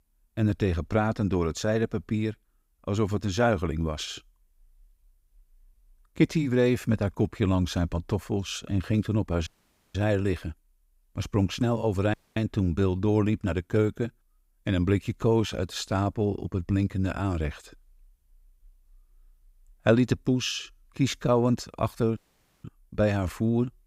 en er tegen pratend door het zijdenpapier, alsof het een zuigeling was. Kitty wreef met haar kopje langs zijn pantoffels en ging toen op haar zij liggen, maar sprong snel overeind toen Bill doorliep naar de keuken en een blikje koos uit de stapel op het blinkende aanrecht. Hij liet de poes, kieskauwend, achter bij haar voer